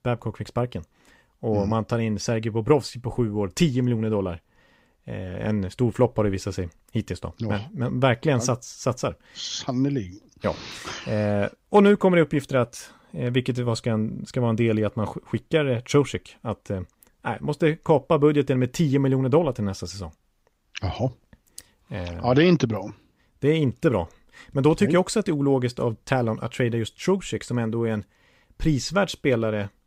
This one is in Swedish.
Babcock fick sparken. Och mm. man tar in Sergej Bobrovski på sju år, 10 miljoner dollar. En stor flopp har det visat sig hittills. Då. Oh. Men, men verkligen sats, satsar. Sannolikt. Ja. Eh, och nu kommer det uppgifter att, vilket var ska, ska vara en del i att man skickar eh, Trocheck, att eh, måste kapa budgeten med 10 miljoner dollar till nästa säsong. Jaha. Ja, det är inte bra. Det är inte bra. Men då tycker oh. jag också att det är ologiskt av Talon att trada just Trocheck som ändå är en prisvärd spelare